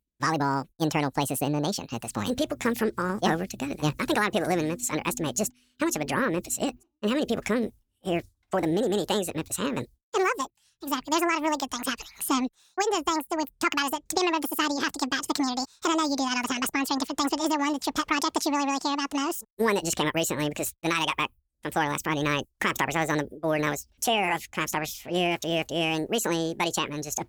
volleyball internal places in the nation at this point. And people come from all yeah. over to go to that. Yeah. I think a lot of people that live in Memphis underestimate just how much of a draw Memphis is and how many people come here for the many, many things that Memphis have. And, and love it. Exactly. There's a lot of really good things happening. So when the things that we've talk about is that to be a member of the society you have to give back to the community and i know you do that all the time by sponsoring different things but is there one that's your pet project that you really really care about the most one that just came up recently because the night i got back from florida last friday night crime stoppers i was on the board and i was chair of crime stoppers for year after year after year and recently buddy chapman just